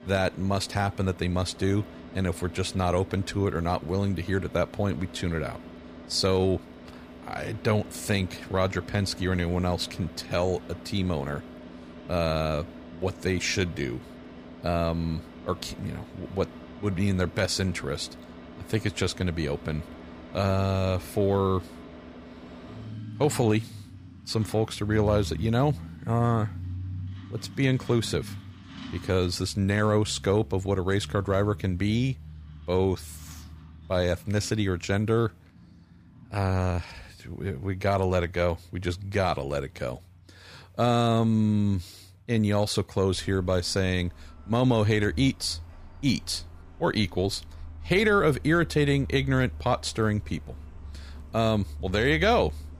that must happen that they must do. And if we're just not open to it or not willing to hear it at that point, we tune it out. So I don't think Roger Penske or anyone else can tell a team owner, uh, what they should do. Um, or, you know, what would be in their best interest. I think it's just going to be open, uh, for hopefully some folks to realize that, you know, uh, let's be inclusive. Because this narrow scope of what a race car driver can be, both by ethnicity or gender, uh, we, we gotta let it go. We just gotta let it go. Um, and you also close here by saying, Momo hater eats, eats, or equals, hater of irritating, ignorant, pot stirring people. Um, well, there you go.